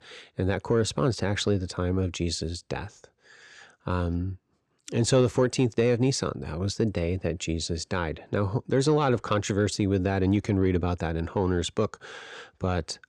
And that corresponds to actually the time of Jesus' death. Um, and so the fourteenth day of Nisan, that was the day that Jesus died. Now there's a lot of controversy with that, and you can read about that in Honer's book. But